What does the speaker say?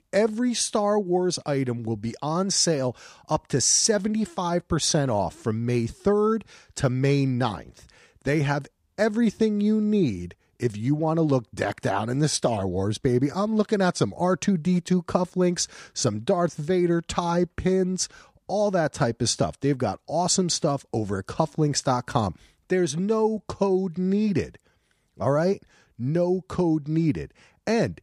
every Star Wars item will be on sale up to 75% off from May 3rd to May 9th. They have everything you need if you want to look decked out in the Star Wars, baby. I'm looking at some R2D2 cufflinks, some Darth Vader tie pins. All that type of stuff. They've got awesome stuff over at cufflinks.com. There's no code needed. All right? No code needed. And